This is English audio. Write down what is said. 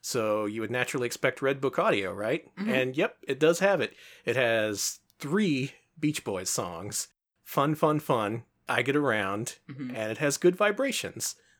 So, you would naturally expect Red Book Audio, right? Mm-hmm. And yep, it does have it. It has three Beach Boys songs. Fun, fun, fun. I get around. Mm-hmm. And it has good vibrations.